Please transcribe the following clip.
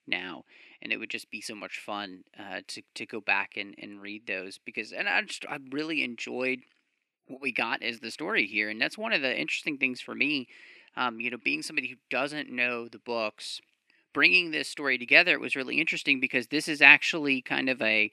now and it would just be so much fun uh, to, to go back and, and read those because and i just i really enjoyed what we got as the story here and that's one of the interesting things for me um, you know being somebody who doesn't know the books bringing this story together it was really interesting because this is actually kind of a